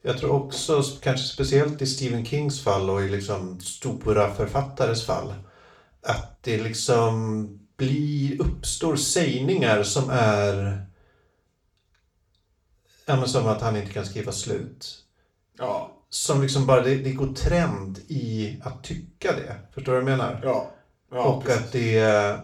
Jag tror också, kanske speciellt i Stephen Kings fall och i liksom stora författares fall. Att det liksom blir, uppstår sägningar som är... Menar, som att han inte kan skriva slut. ja som liksom bara det, det går trend i att tycka det. Förstår du vad jag menar? Ja, ja Och precis. att det